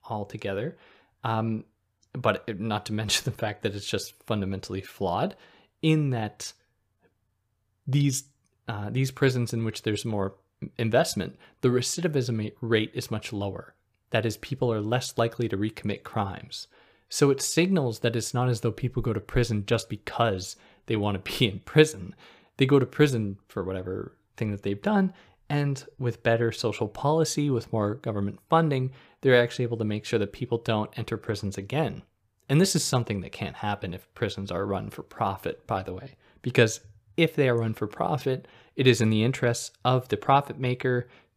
altogether. Um, but not to mention the fact that it's just fundamentally flawed in that these uh, these prisons in which there's more. Investment, the recidivism rate is much lower. That is, people are less likely to recommit crimes. So it signals that it's not as though people go to prison just because they want to be in prison. They go to prison for whatever thing that they've done, and with better social policy, with more government funding, they're actually able to make sure that people don't enter prisons again. And this is something that can't happen if prisons are run for profit, by the way, because if they are run for profit, it is in the interests of the profit maker